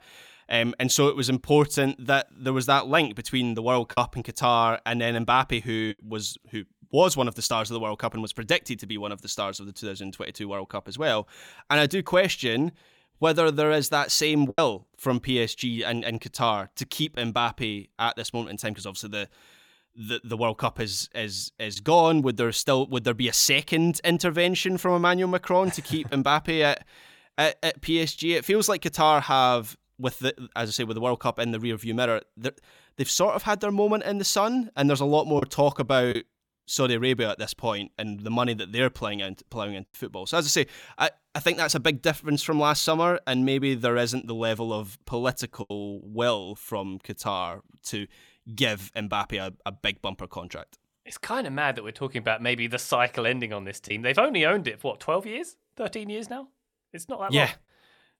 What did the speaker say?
Um, and so it was important that there was that link between the World Cup and Qatar, and then Mbappé, who was who was one of the stars of the World Cup, and was predicted to be one of the stars of the 2022 World Cup as well. And I do question whether there is that same will from PSG and, and Qatar to keep Mbappé at this moment in time, because obviously the the the World Cup is is is gone. Would there still would there be a second intervention from Emmanuel Macron to keep Mbappé at, at at PSG? It feels like Qatar have. With the, as I say, with the World Cup in the rearview mirror, they've sort of had their moment in the sun and there's a lot more talk about Saudi Arabia at this point and the money that they're ploughing into, into football. So as I say, I, I think that's a big difference from last summer and maybe there isn't the level of political will from Qatar to give Mbappé a, a big bumper contract. It's kind of mad that we're talking about maybe the cycle ending on this team. They've only owned it for, what, 12 years? 13 years now? It's not that yeah. long.